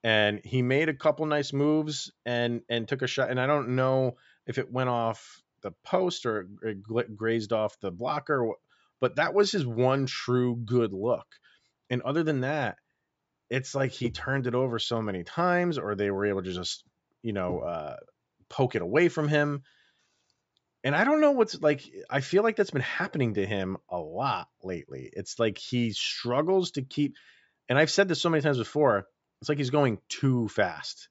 And he made a couple nice moves and and took a shot. And I don't know if it went off the post or it, it grazed off the blocker, but that was his one true good look. And other than that. It's like he turned it over so many times, or they were able to just, you know, uh, poke it away from him. And I don't know what's like, I feel like that's been happening to him a lot lately. It's like he struggles to keep, and I've said this so many times before, it's like he's going too fast. He